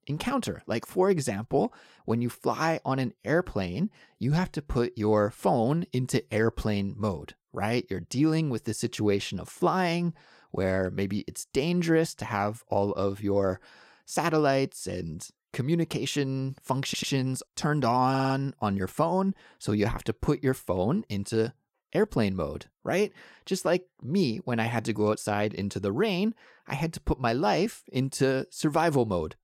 Encounter. Like, for example, when you fly on an airplane, you have to put your phone into airplane mode, right? You're dealing with the situation of flying where maybe it's dangerous to have all of your satellites and communication functions turned on on your phone. So you have to put your phone into Airplane mode, right? Just like me, when I had to go outside into the rain, I had to put my life into survival mode